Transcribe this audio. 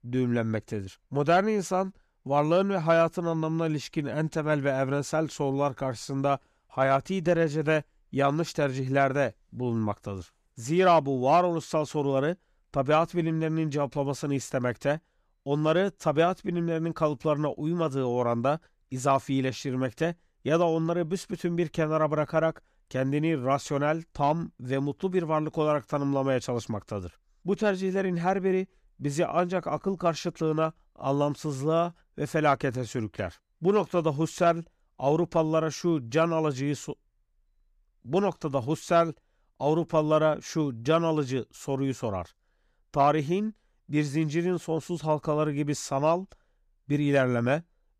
düğümlenmektedir. Modern insan, varlığın ve hayatın anlamına ilişkin en temel ve evrensel sorular karşısında hayati derecede yanlış tercihlerde bulunmaktadır. Zira bu varoluşsal soruları tabiat bilimlerinin cevaplamasını istemekte, onları tabiat bilimlerinin kalıplarına uymadığı oranda izafi ya da onları büsbütün bir kenara bırakarak kendini rasyonel, tam ve mutlu bir varlık olarak tanımlamaya çalışmaktadır. Bu tercihlerin her biri bizi ancak akıl karşıtlığına, anlamsızlığa ve felakete sürükler. Bu noktada Husserl Avrupalılara şu can alıcı so- bu noktada Husserl Avrupalılara şu can alıcı soruyu sorar. Tarihin bir zincirin sonsuz halkaları gibi sanal bir ilerleme